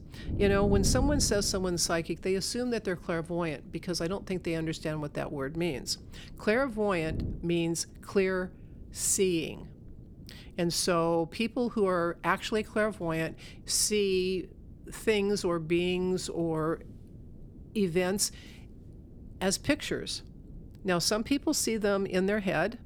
you know when someone says someone's psychic they assume that they're clairvoyant because i don't think they understand what that word means clairvoyant means clear seeing and so, people who are actually clairvoyant see things or beings or events as pictures. Now, some people see them in their head,